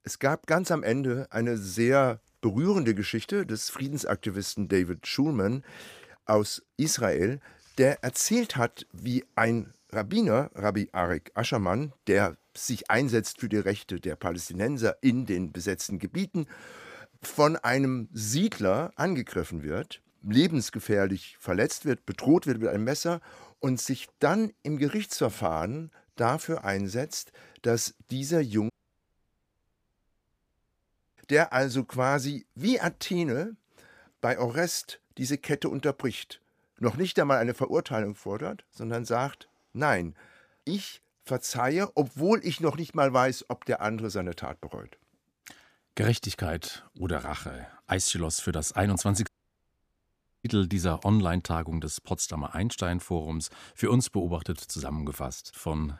Es gab ganz am Ende eine sehr berührende Geschichte des Friedensaktivisten David Schulman aus Israel, der erzählt hat, wie ein Rabbiner, Rabbi Arik Aschermann, der sich einsetzt für die Rechte der Palästinenser in den besetzten Gebieten, von einem Siedler angegriffen wird, lebensgefährlich verletzt wird, bedroht wird mit einem Messer und sich dann im Gerichtsverfahren dafür einsetzt, dass dieser junge Der also quasi wie Athene bei Orest diese Kette unterbricht, noch nicht einmal eine Verurteilung fordert, sondern sagt, nein, ich verzeihe, obwohl ich noch nicht mal weiß, ob der andere seine Tat bereut. Gerechtigkeit oder Rache. Eisschloss für das 21. Titel dieser Online-Tagung des Potsdamer Einstein-Forums für uns beobachtet, zusammengefasst von